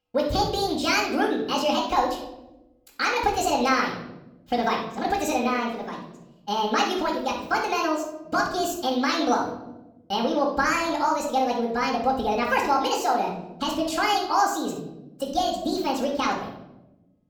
with 10 being john gruden as your head coach i'm going to put this at a 9 for the Vikings, I'm going to put this at a nine for the Vikings. And my viewpoint, you've got the fundamentals, kiss and mind blowing. And we will bind all this together like you would bind a book together. Now, first of all, Minnesota has been trying all season to get its defense recalibrated,